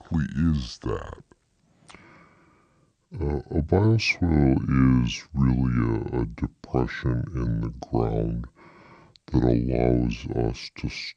is that? Uh, a bioswale is really a, a depression in the ground that allows us to